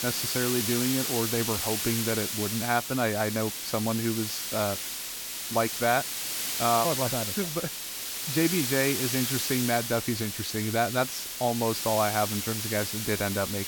necessarily mm-hmm. doing it or they were hoping that it wouldn't happen i, I know someone who was uh, like that, uh, I'll talk about that j.b.j is interesting matt duffy is interesting that that's almost all i have in terms of guys that did end up